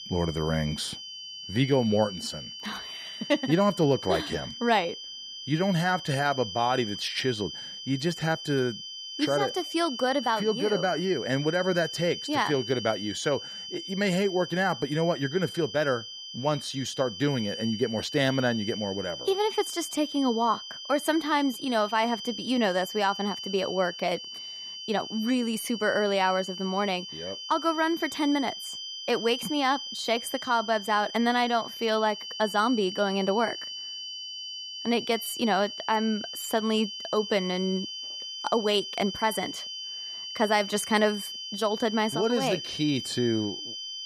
Lord of the Rings? Vigo Mortensen. you don't have to look like him, right? You don't have to have a body that's chiseled. You just have to. You just try have to, to feel good about feel you. good about you, and whatever that takes yeah. to feel good about you. So you may hate working out, but you know what? You're going to feel better once you start doing it, and you get more stamina, and you get more whatever. Even if it's just taking a walk, or sometimes you know, if I have to, be, you know, this we often have to be at work at, you know, really super early hours of the morning. Yep. I'll go run for ten minutes. It wakes me up, shakes the cobwebs out, and then I don't feel like a zombie going into work. And it gets, you know, I'm suddenly open and awake and present because I've just kind of jolted myself What awake. is the key to?